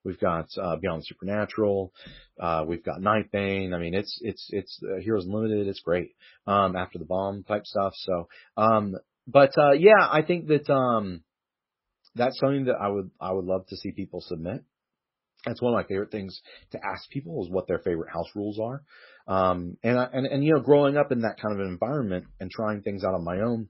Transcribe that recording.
we've got uh, Beyond the Supernatural, uh, we've got Nightbane. I mean, it's it's it's uh, Heroes Unlimited. It's great. Um, after the Bomb type stuff. So, um, but uh, yeah, I think that um, that's something that I would I would love to see people submit. That's one of my favorite things to ask people is what their favorite house rules are, um, and I, and and you know growing up in that kind of an environment and trying things out on my own,